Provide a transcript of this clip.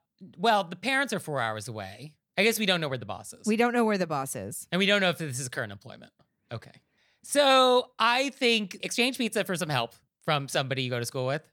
well, the parents are four hours away. I guess we don't know where the boss is. We don't know where the boss is. And we don't know if this is current employment. Okay. So I think exchange pizza for some help. From somebody you go to school with,